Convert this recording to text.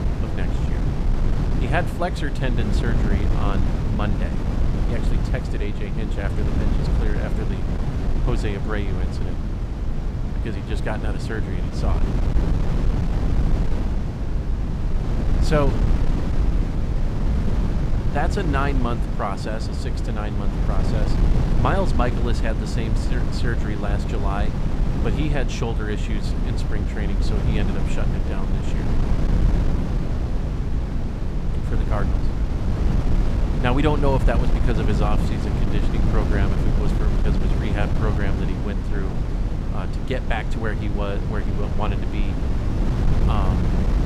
of next year he had flexor tendon surgery on monday he actually texted aj hinch after the bench is clear after the jose abreu incident because he'd just gotten out of surgery and he saw it So that's a nine-month process, a six to nine-month process. Miles Michaelis had the same sur- surgery last July, but he had shoulder issues in spring training, so he ended up shutting it down this year for the Cardinals. Now we don't know if that was because of his offseason conditioning program, if it was for, because of his rehab program that he went through uh, to get back to where he was, where he w- wanted to be. Um.